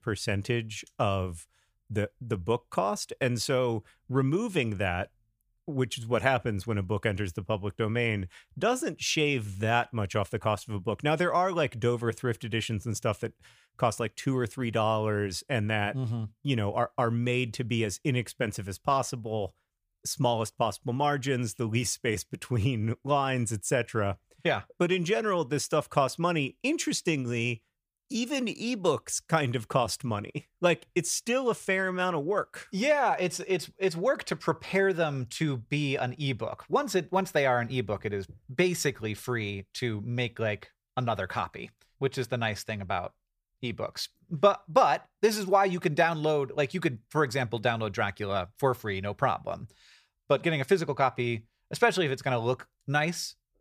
percentage of the the book cost and so removing that which is what happens when a book enters the public domain doesn't shave that much off the cost of a book now there are like dover thrift editions and stuff that cost like two or three dollars and that mm-hmm. you know are, are made to be as inexpensive as possible smallest possible margins the least space between lines et cetera yeah, but in general this stuff costs money. Interestingly, even ebooks kind of cost money. Like it's still a fair amount of work. Yeah, it's it's it's work to prepare them to be an ebook. Once it once they are an ebook it is basically free to make like another copy, which is the nice thing about ebooks. But but this is why you can download like you could for example download Dracula for free no problem. But getting a physical copy, especially if it's going to look nice,